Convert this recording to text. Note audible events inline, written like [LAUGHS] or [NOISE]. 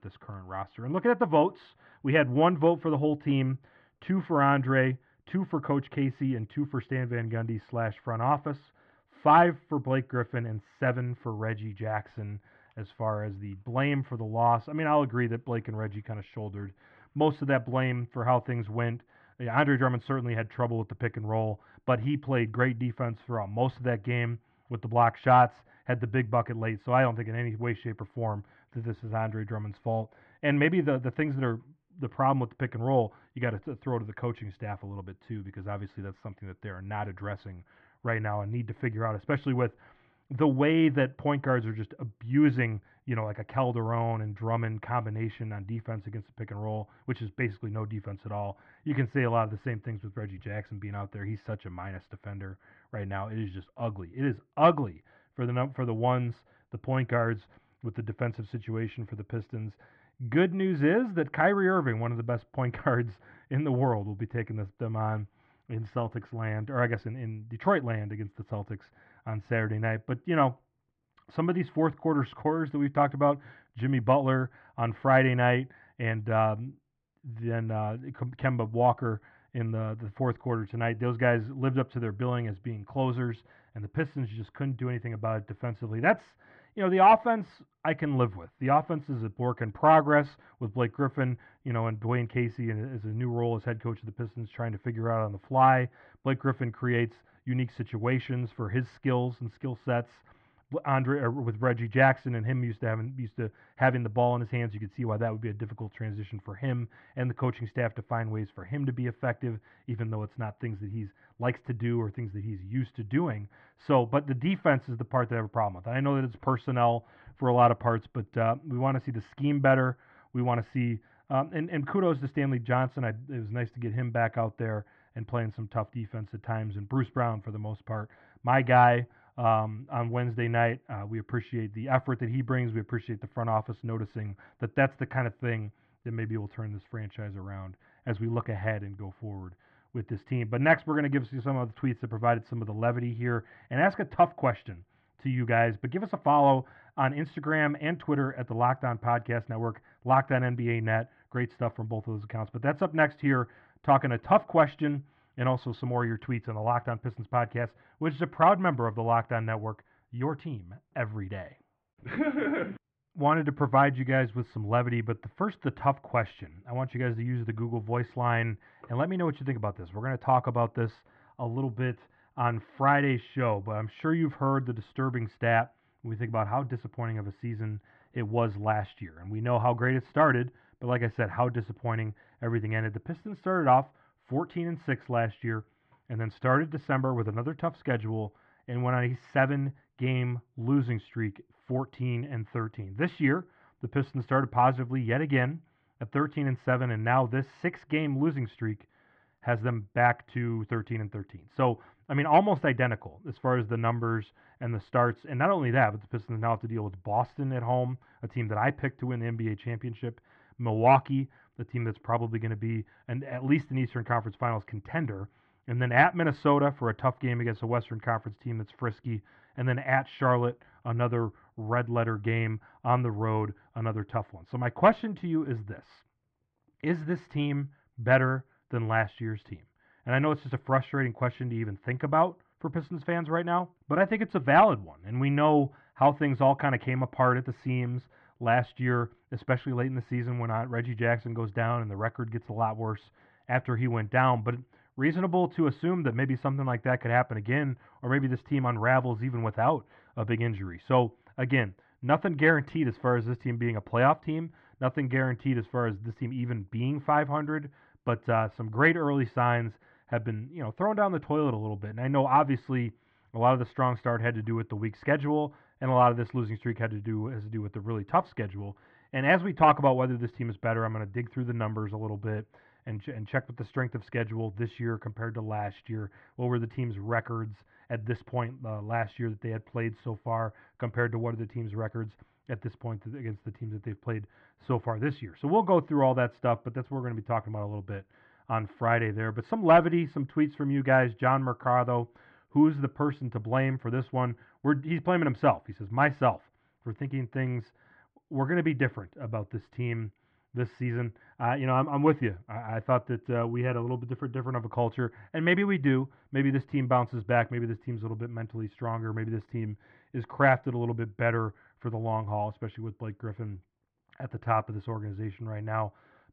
this current roster and looking at the votes we had one vote for the whole team two for andre two for coach casey and two for stan van gundy slash front office 5 for Blake Griffin and 7 for Reggie Jackson as far as the blame for the loss. I mean, I'll agree that Blake and Reggie kind of shouldered most of that blame for how things went. Yeah, Andre Drummond certainly had trouble with the pick and roll, but he played great defense throughout most of that game with the block shots, had the big bucket late. So I don't think in any way shape or form that this is Andre Drummond's fault. And maybe the the things that are the problem with the pick and roll, you got to th- throw to the coaching staff a little bit too, because obviously that's something that they're not addressing right now and need to figure out, especially with the way that point guards are just abusing, you know, like a Calderon and Drummond combination on defense against the pick and roll, which is basically no defense at all. You can say a lot of the same things with Reggie Jackson being out there. He's such a minus defender right now. It is just ugly. It is ugly for the num- for the ones, the point guards with the defensive situation for the Pistons. Good news is that Kyrie Irving, one of the best point guards in the world will be taking this them on in Celtics land, or I guess in, in Detroit land against the Celtics on Saturday night. But you know, some of these fourth quarter scores that we've talked about, Jimmy Butler on Friday night and, um, then uh, Kemba Walker in the the fourth quarter tonight. Those guys lived up to their billing as being closers, and the Pistons just couldn't do anything about it defensively. That's, you know, the offense I can live with. The offense is a work in progress with Blake Griffin, you know, and Dwayne Casey as a new role as head coach of the Pistons trying to figure out on the fly. Blake Griffin creates unique situations for his skills and skill sets. Andre with Reggie Jackson and him used to having used to having the ball in his hands. You could see why that would be a difficult transition for him and the coaching staff to find ways for him to be effective, even though it's not things that he's likes to do or things that he's used to doing. So, but the defense is the part that I have a problem with. And I know that it's personnel for a lot of parts, but uh, we want to see the scheme better. We want to see. Um, and, and kudos to Stanley Johnson. I, it was nice to get him back out there and playing some tough defense at times. And Bruce Brown, for the most part, my guy um, on Wednesday night. Uh, we appreciate the effort that he brings. We appreciate the front office noticing that that's the kind of thing that maybe will turn this franchise around as we look ahead and go forward with this team. But next, we're going to give you some of the tweets that provided some of the levity here and ask a tough question to you guys but give us a follow on Instagram and Twitter at the Lockdown Podcast Network, Lockdown NBA Net. Great stuff from both of those accounts. But that's up next here talking a tough question and also some more of your tweets on the Lockdown Pistons Podcast, which is a proud member of the Lockdown Network, your team every day. [LAUGHS] Wanted to provide you guys with some levity, but the first the tough question. I want you guys to use the Google voice line and let me know what you think about this. We're going to talk about this a little bit on Friday's show, but I'm sure you've heard the disturbing stat. When we think about how disappointing of a season it was last year, and we know how great it started. But like I said, how disappointing everything ended. The Pistons started off 14 and 6 last year, and then started December with another tough schedule and went on a seven game losing streak, 14 and 13. This year, the Pistons started positively yet again at 13 and 7, and now this six game losing streak. Has them back to 13 and 13. So, I mean, almost identical as far as the numbers and the starts. And not only that, but the Pistons now have to deal with Boston at home, a team that I picked to win the NBA championship. Milwaukee, the team that's probably going to be an, at least an Eastern Conference Finals contender. And then at Minnesota for a tough game against a Western Conference team that's frisky. And then at Charlotte, another red letter game on the road, another tough one. So, my question to you is this Is this team better? Than last year's team. And I know it's just a frustrating question to even think about for pistons fans right now but i think it's a valid one and we know how things all kind of came apart at the seams last year especially late in the season when reggie jackson goes down and the record gets a lot worse after he went down but reasonable to assume that maybe something like that could happen again or maybe this team unravels even without a big injury so again nothing guaranteed as far as this team being a playoff team nothing guaranteed as far as this team even being 500 but uh, some great early signs have been, you know, thrown down the toilet a little bit. And I know obviously a lot of the strong start had to do with the weak schedule, and a lot of this losing streak had to do has to do with the really tough schedule. And as we talk about whether this team is better, I'm going to dig through the numbers a little bit and, ch- and check with the strength of schedule this year compared to last year. What were the team's records at this point uh, last year that they had played so far compared to what are the team's records at this point against the teams that they've played so far this year? So we'll go through all that stuff, but that's what we're going to be talking about a little bit on Friday there. But some levity, some tweets from you guys, John Mercado. Who's the person to blame for this one? We're, he's blaming himself. He says myself for thinking things we're gonna be different about this team this season. Uh, you know, I'm, I'm with you. I, I thought that uh, we had a little bit different different of a culture, and maybe we do. Maybe this team bounces back. Maybe this team's a little bit mentally stronger. Maybe this team is crafted a little bit better for the long haul, especially with Blake Griffin at the top of this organization right now